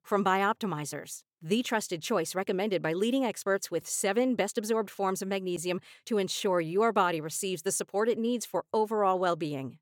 from Bioptimizers. The trusted choice recommended by leading experts with seven best absorbed forms of magnesium to ensure your body receives the support it needs for overall well being.